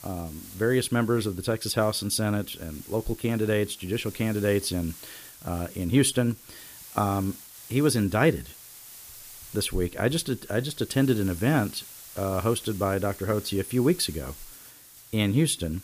um, various members of the Texas House and Senate, and local candidates, judicial candidates in uh, in Houston. Um, he was indicted this week. I just I just attended an event uh, hosted by Dr. Hotze a few weeks ago in Houston, uh,